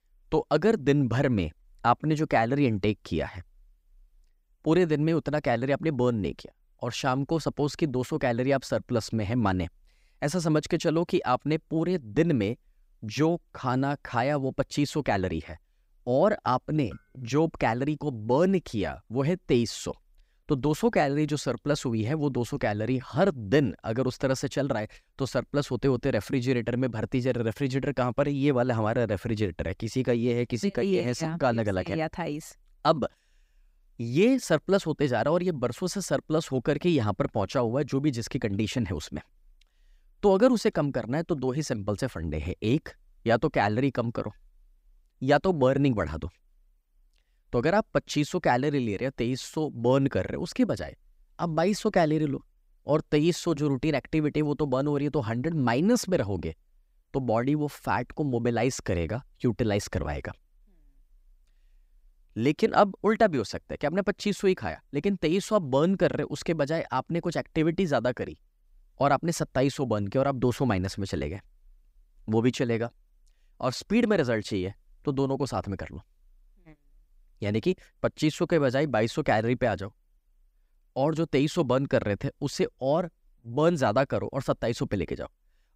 तो अगर दिन भर में आपने जो कैलरी इनटेक किया है पूरे दिन में उतना कैलरी आपने बर्न नहीं किया और शाम को सपोज कि 200 कैलरी आप सरप्लस में है माने ऐसा समझ के चलो कि आपने पूरे दिन में जो खाना खाया वो पच्चीस कैलोरी है और आपने जो कैलोरी को बर्न किया वो है तेईस तो 200 कैलोरी जो सरप्लस हुई है वो 200 कैलोरी हर दिन अगर उस तरह से चल रहा है तो सरप्लस होते होते रेफ्रिजरेटर में भरती जा रही रेफ्रिजरेटर कहां पर है ये वाला हमारा रेफ्रिजरेटर है किसी का ये है किसी का ये, ये, ये है सबका अलग अलग है अब ये सरप्लस होते जा रहा है और ये बरसों से सरप्लस होकर के यहां पर पहुंचा हुआ है जो भी जिसकी कंडीशन है उसमें तो अगर उसे कम करना है तो दो ही सिंपल से फंडे हैं एक या तो कैलरी कम करो या तो बर्निंग बढ़ा दो तो अगर आप 2500 कैलोरी ले रहे हो 2300 बर्न कर रहे हो उसके बजाय आप बाईस कैलोरी लो और 2300 जो रूटीन एक्टिविटी वो तो बर्न हो रही है तो 100 माइनस में रहोगे तो बॉडी वो फैट को मोबिलाइज करेगा यूटिलाइज करवाएगा लेकिन अब उल्टा भी हो सकता है कि आपने 2500 ही खाया लेकिन 2300 आप बर्न कर रहे उसके बजाय आपने कुछ एक्टिविटी ज्यादा करी और आपने सत्ताईस बर्न किया और आप दो माइनस में चले गए वो भी चलेगा और स्पीड में रिजल्ट चाहिए तो दोनों को साथ में कर लो यानी कि पच्चीस के बजाय बाईस सौ पे आ जाओ और जो तेईस सौ बर्न कर रहे थे उसे और बर्न ज्यादा करो और सत्ताईसो पे लेके जाओ